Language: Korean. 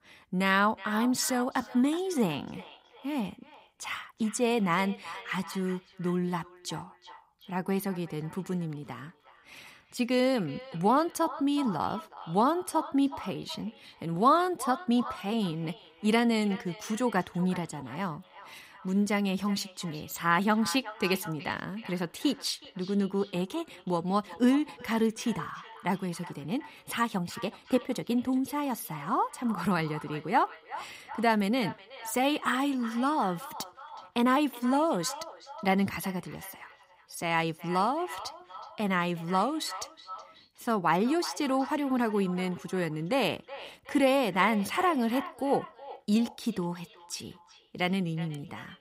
Now I'm so amazing. Yeah. 자, 이제 난 아주 놀랍죠. 라고 해석이 된 부분입니다. 지금 want taught me love, want taught me patience, and want taught me pain 이라는 그 구조가 동일하잖아요. 문장의 형식 중에 4형식 되겠습니다. 그래서 teach, 누구누구에게 뭐뭐을 가르치다. 라고 해석이 되는 사형식의 대표적인 동사였어요. 참고로 알려드리고요. 그 다음에는 say I loved and I've lost 라는 가사가 들렸어요. say I've loved and I've lost. 그래서 완료 시제로 활용을 하고 있는 구조였는데, 그래, 난 사랑을 했고, 잃기도 했지. 라는 의미입니다.